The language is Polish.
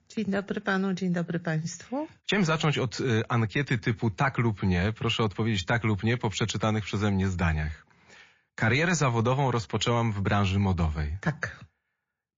Dzień dobry panu, dzień dobry państwu. Chciałem zacząć od ankiety typu tak lub nie. Proszę odpowiedzieć tak lub nie po przeczytanych przeze mnie zdaniach. Karierę zawodową rozpoczęłam w branży modowej. Tak.